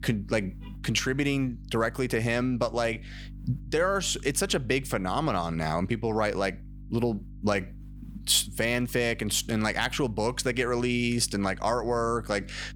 could like contributing directly to him, but like there are it's such a big phenomenon now, and people write like little like fanfic and and like actual books that get released and like artwork, like